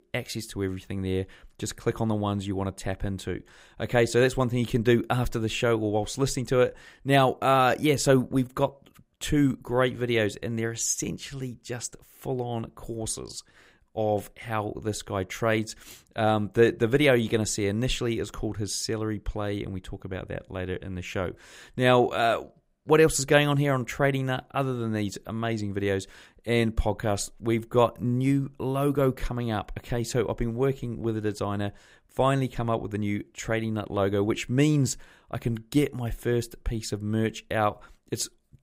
access to everything there. Just click on the ones you want to tap into. Okay, so that's one thing you can do after the show or whilst listening to it. Now, uh, yeah, so we've got two great videos and they're essentially just full-on courses of how this guy trades um, the the video you're gonna see initially is called his celery play and we talk about that later in the show now uh, what else is going on here on trading that other than these amazing videos and podcasts we've got new logo coming up okay so I've been working with a designer finally come up with a new trading nut logo which means I can get my first piece of merch out it's